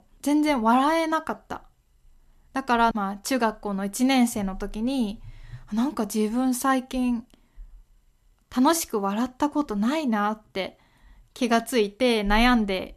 全然笑えなかっただからまあ中学校の1年生の時になんか自分最近楽しく笑ったことないなって気が付いて悩んで